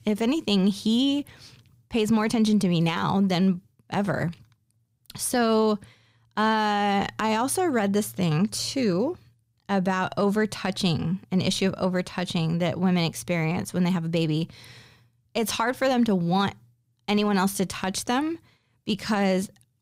If anything, he pays more attention to me now than ever. So, uh, I also read this thing too about overtouching an issue of overtouching that women experience when they have a baby. It's hard for them to want anyone else to touch them because